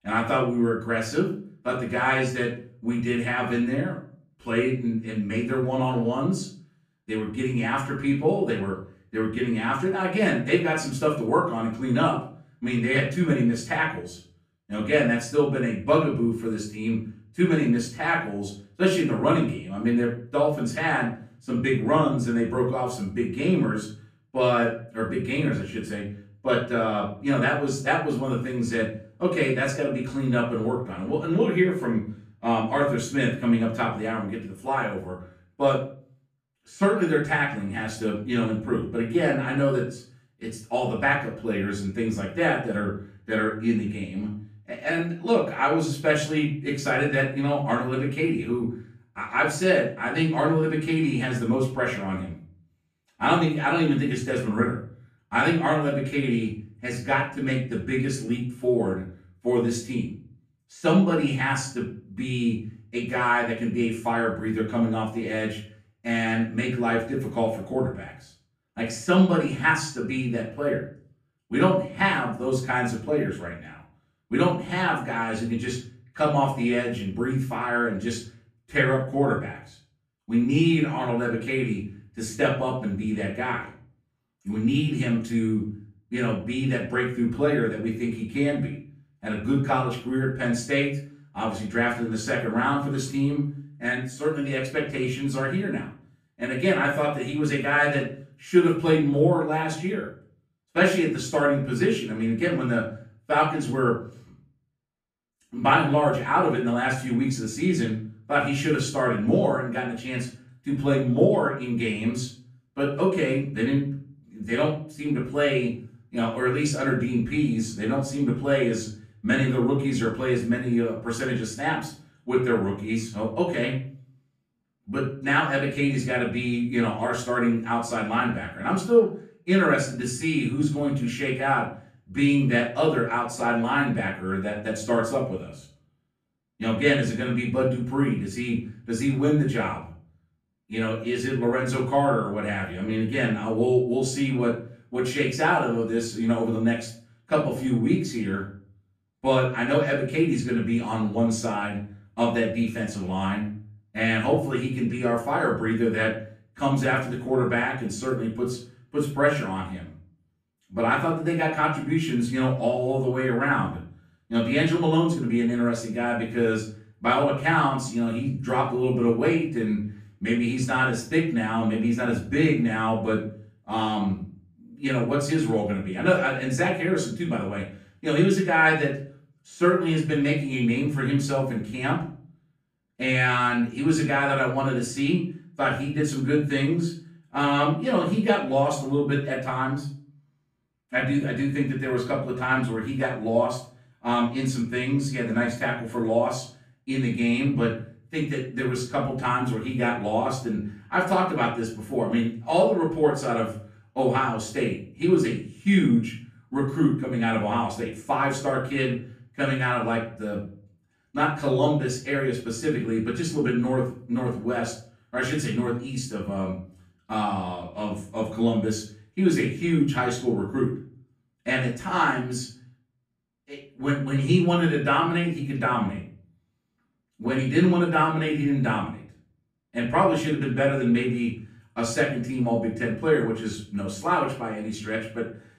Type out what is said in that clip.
And I thought we were aggressive. I thought the guys that we did have in there played and made their one on ones. They were getting after people. They were they were getting after it. Now, again, they've got some stuff to work on and clean up i mean they had too many missed tackles and again that's still been a bugaboo for this team too many missed tackles especially in the running game i mean the dolphins had some big runs and they broke off some big gamers but or big gainers, i should say but uh, you know that was that was one of the things that okay that's got to be cleaned up and worked on and we'll, and we'll hear from um, arthur smith coming up top of the hour when we get to the flyover but certainly their tackling has to you know improve but again i know that's, it's all the backup players and things like that that are, that are in the game. and look, i was especially excited that, you know, arnold ebekati, who i've said i think arnold ebekati has the most pressure on him. i don't think i don't even think it's desmond ritter. i think arnold ebekati has got to make the biggest leap forward for this team. somebody has to be a guy that can be a fire breather coming off the edge and make life difficult for quarterbacks. Like somebody has to be that player. We don't have those kinds of players right now. We don't have guys who can just come off the edge and breathe fire and just tear up quarterbacks. We need Arnold Ebbakady to step up and be that guy. We need him to, you know, be that breakthrough player that we think he can be. Had a good college career at Penn State, obviously drafted in the second round for this team, and certainly the expectations are here now. And again, I thought that he was a guy that should have played more last year, especially at the starting position. I mean, again, when the Falcons were by and large out of it in the last few weeks of the season, thought he should have started more and gotten a chance to play more in games. But okay, they didn't they don't seem to play, you know, or at least under Dean P's, they don't seem to play as many of their rookies or play as many a uh, percentage of snaps with their rookies. So okay. But now Ebba Cady's got to be, you know, our starting outside linebacker. And I'm still interested to see who's going to shake out being that other outside linebacker that that starts up with us. You know, again, is it going to be Bud Dupree? Does he does he win the job? You know, is it Lorenzo Carter or what have you? I mean, again, we'll we'll see what what shakes out of this, you know, over the next couple few weeks here. But I know Ebba Cady's gonna be on one side of that defensive line. And hopefully he can be our fire breather that comes after the quarterback and certainly puts, puts pressure on him. But I thought that they got contributions, you know, all the way around. You know, D'Angelo Malone's going to be an interesting guy because by all accounts, you know, he dropped a little bit of weight and maybe he's not as thick now and maybe he's not as big now. But, um, you know, what's his role going to be? I know, and Zach Harrison, too, by the way. You know, he was a guy that certainly has been making a name for himself in camp. And he was a guy that I wanted to see. Thought he did some good things. Um, you know, he got lost a little bit at times. I do. I do think that there was a couple of times where he got lost um, in some things. He had the nice tackle for loss in the game, but I think that there was a couple of times where he got lost. And I've talked about this before. I mean, all the reports out of Ohio State. He was a huge recruit coming out of Ohio State. Five star kid coming out of like the. Not Columbus area specifically, but just a little bit north, northwest, or I should say northeast of, um, uh, of, of Columbus. He was a huge high school recruit. And at times, it, when, when he wanted to dominate, he could dominate. When he didn't want to dominate, he didn't dominate. And probably should have been better than maybe a second team All Big Ten player, which is no slouch by any stretch, but